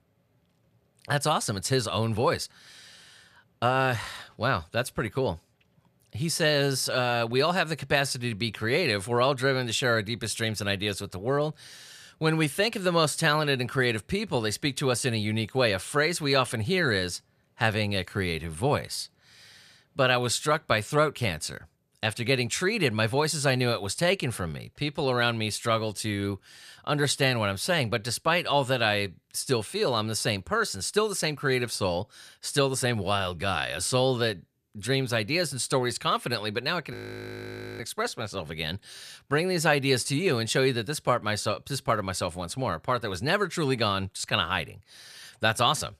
That's awesome. It's his own voice. Uh, wow, that's pretty cool. He says, uh, We all have the capacity to be creative. We're all driven to share our deepest dreams and ideas with the world. When we think of the most talented and creative people, they speak to us in a unique way. A phrase we often hear is having a creative voice. But I was struck by throat cancer. After getting treated, my voice, as I knew it, was taken from me. People around me struggle to understand what I'm saying, but despite all that I still feel, I'm the same person, still the same creative soul, still the same wild guy, a soul that. Dreams, ideas, and stories confidently, but now I can express myself again, bring these ideas to you, and show you that this part so- this part of myself once more, a part that was never truly gone, just kind of hiding. That's awesome.